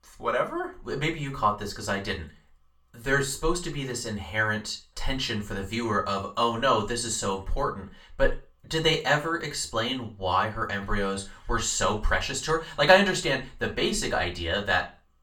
whatever. Maybe you caught this because I didn't. There's supposed to be this inherent tension for the viewer of oh no, this is so important. But did they ever explain why her embryos were so precious to her? Like I understand the basic idea that.